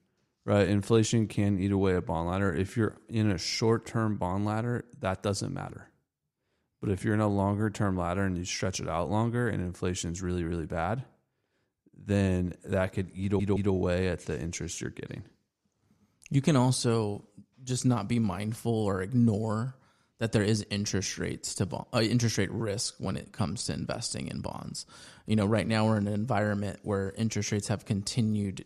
right? Inflation can eat away a bond ladder. If you're in a short term bond ladder, that doesn't matter. But if you're in a longer term ladder and you stretch it out longer and inflation is really, really bad, then that could eat away at the interest you're getting. You can also just not be mindful or ignore that there is interest rates to bond uh, interest rate risk when it comes to investing in bonds you know right now we're in an environment where interest rates have continued